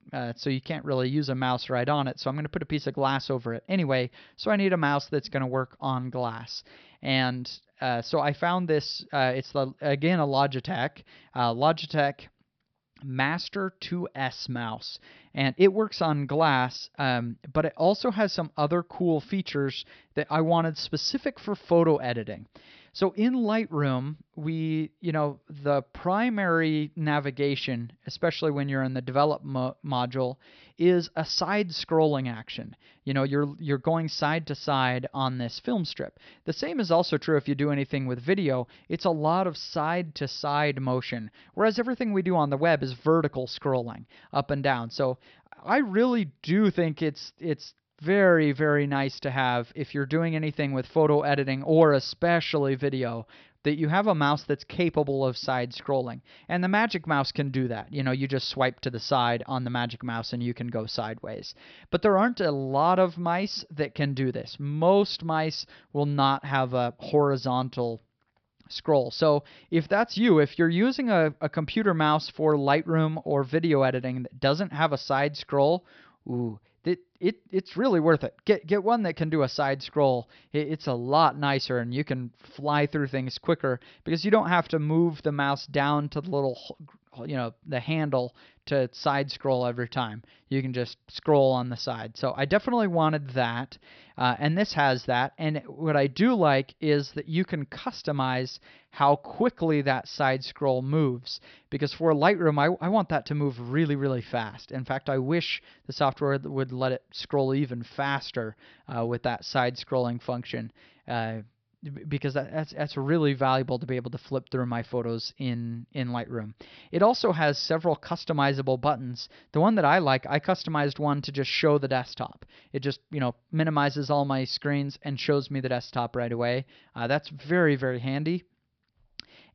so you can't really use a mouse right on it so I'm gonna put a piece of glass over it anyway so I need a mouse that's gonna work on glass and uh, so I found this uh, it's the again a logitech uh, logitech. Master 2S mouse. And it works on glass, um, but it also has some other cool features that I wanted specific for photo editing. So in Lightroom, we, you know, the primary navigation, especially when you're in the develop mo- module, is a side scrolling action. You know, you're you're going side to side on this film strip. The same is also true if you do anything with video, it's a lot of side to side motion whereas everything we do on the web is vertical scrolling, up and down. So I really do think it's it's very, very nice to have if you're doing anything with photo editing or especially video, that you have a mouse that's capable of side scrolling. And the magic mouse can do that. You know, you just swipe to the side on the magic mouse and you can go sideways. But there aren't a lot of mice that can do this. Most mice will not have a horizontal scroll. So if that's you, if you're using a, a computer mouse for Lightroom or video editing that doesn't have a side scroll, ooh. It, it it's really worth it get get one that can do a side scroll it, it's a lot nicer and you can fly through things quicker because you don't have to move the mouse down to the little you know the handle to side scroll every time. You can just scroll on the side. So I definitely wanted that, uh, and this has that. And what I do like is that you can customize how quickly that side scroll moves. Because for Lightroom, I I want that to move really really fast. In fact, I wish the software would let it scroll even faster uh, with that side scrolling function. Uh, because that's, that's really valuable to be able to flip through my photos in, in Lightroom. It also has several customizable buttons. The one that I like, I customized one to just show the desktop. It just you know minimizes all my screens and shows me the desktop right away. Uh, that's very, very handy